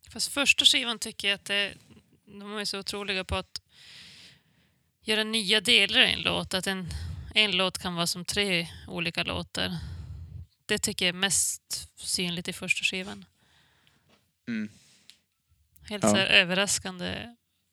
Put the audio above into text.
Fast första skivan tycker jag att De är så otroliga på att göra nya delar i en låt. Att en, en låt kan vara som tre olika låtar. Det tycker jag är mest synligt i första skivan. Mm. Helt så här ja. överraskande